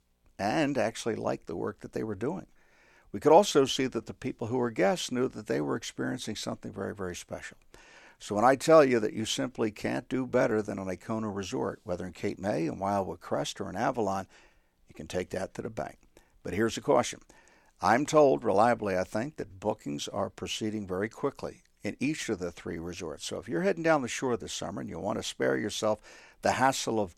and actually liked the work that they were doing. We could also see that the people who were guests knew that they were experiencing something very, very special. So when I tell you that you simply can't do better than an Icona resort, whether in Cape May, in Wildwood Crest, or in Avalon, you can take that to the bank. But here's a caution. I'm told, reliably, I think, that bookings are proceeding very quickly in each of the three resorts. So, if you're heading down the shore this summer and you want to spare yourself the hassle of